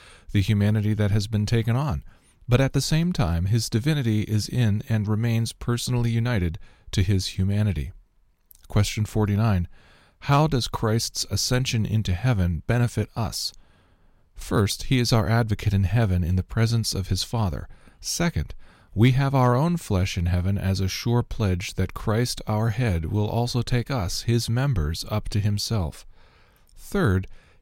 the humanity that has been taken on. But at the same time, his divinity is in and remains personally united to his humanity. Question 49. How does Christ's ascension into heaven benefit us? First, he is our advocate in heaven in the presence of his Father. Second, we have our own flesh in heaven as a sure pledge that Christ, our head, will also take us, his members, up to himself. Third,